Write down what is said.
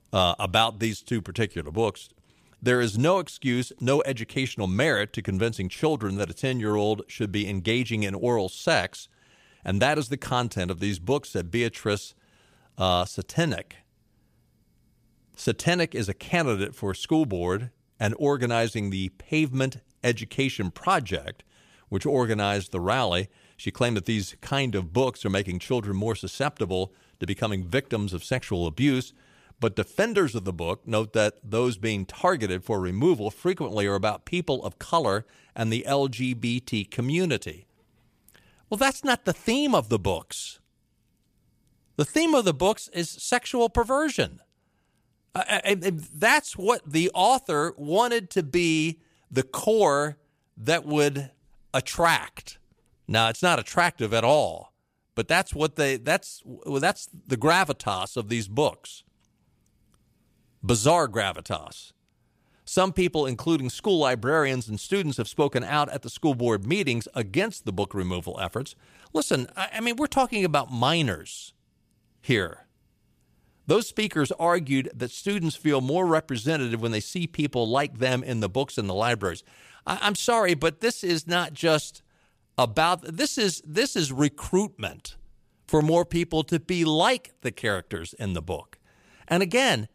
uh, about these two particular books. There is no excuse, no educational merit to convincing children that a 10 year old should be engaging in oral sex, and that is the content of these books that Beatrice uh, Satanic. Satinic is a candidate for a school board and organizing the Pavement Education Project, which organized the rally. She claimed that these kind of books are making children more susceptible to becoming victims of sexual abuse. But defenders of the book note that those being targeted for removal frequently are about people of color and the LGBT community. Well, that's not the theme of the books. The theme of the books is sexual perversion. Uh, and, and that's what the author wanted to be the core that would attract. Now, it's not attractive at all, but that's what they, that's, well that's the gravitas of these books bizarre gravitas some people including school librarians and students have spoken out at the school board meetings against the book removal efforts listen i, I mean we're talking about minors here those speakers argued that students feel more representative when they see people like them in the books in the libraries I, i'm sorry but this is not just about this is this is recruitment for more people to be like the characters in the book and again